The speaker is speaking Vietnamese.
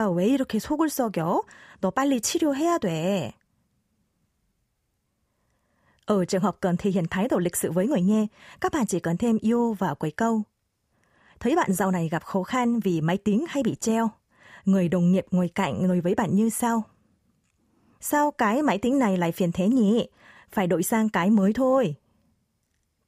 왜 이렇게 속을 썩여? 너 빨리 치료해야 돼. 어, 정 học cần thể hiện thái độ lịch sự với người nghe. Các bạn chỉ cần thêm yêu và quấy câu. Thấy bạn dạo này gặp khó khăn vì máy tính hay bị treo. Người đồng nghiệp ngồi cạnh ngồi với bạn như sau. Sao cái máy tính này lại phiền thế nhỉ? Phải đổi sang cái mới thôi.